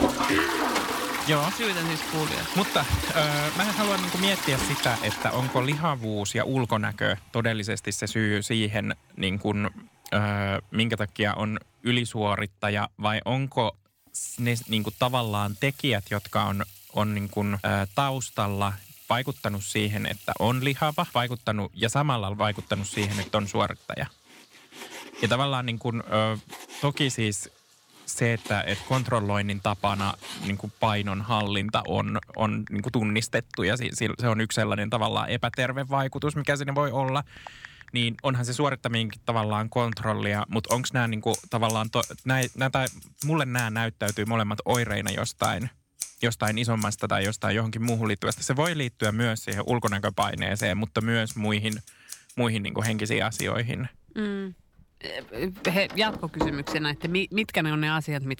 Joo. Syytän siis kuulia. Mutta mä haluan niin kuin, miettiä sitä, että onko lihavuus ja ulkonäkö todellisesti se syy siihen, niin kuin, ö, minkä takia on ylisuorittaja, vai onko ne niin kuin, tavallaan tekijät, jotka on, on niin kuin, ö, taustalla vaikuttanut siihen, että on lihava, vaikuttanut ja samalla vaikuttanut siihen, että on suorittaja. Ja tavallaan niin kuin, ö, toki siis se, että, että kontrolloinnin tapana painonhallinta niin painon hallinta on, on niin tunnistettu ja se, se on yksi sellainen tavallaan epäterve vaikutus, mikä sinne voi olla, niin onhan se suorittaminkin tavallaan kontrollia, mutta onko nämä niin tavallaan, to, näin, näin, tai mulle nämä näyttäytyy molemmat oireina jostain, jostain isommasta tai jostain johonkin muuhun liittyvästä. Se voi liittyä myös siihen ulkonäköpaineeseen, mutta myös muihin, muihin niin henkisiin asioihin. Mm. He, jatkokysymyksenä, että mitkä ne on ne asiat,